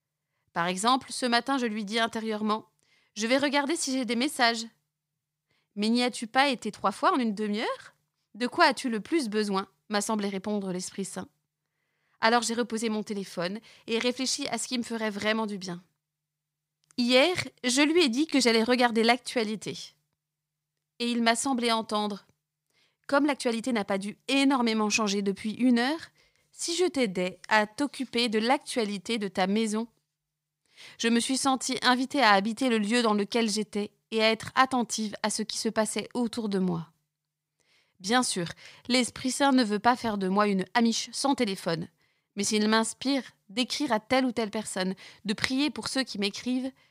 Par exemple, ce matin, je lui dis intérieurement Je vais regarder si j'ai des messages. Mais n'y as-tu pas été trois fois en une demi-heure De quoi as-tu le plus besoin m'a semblé répondre l'Esprit Saint. Alors j'ai reposé mon téléphone et réfléchi à ce qui me ferait vraiment du bien. Hier, je lui ai dit que j'allais regarder l'actualité. Et il m'a semblé entendre, comme l'actualité n'a pas dû énormément changer depuis une heure, si je t'aidais à t'occuper de l'actualité de ta maison. Je me suis sentie invitée à habiter le lieu dans lequel j'étais et à être attentive à ce qui se passait autour de moi. Bien sûr, l'Esprit Saint ne veut pas faire de moi une amiche sans téléphone, mais s'il m'inspire d'écrire à telle ou telle personne, de prier pour ceux qui m'écrivent,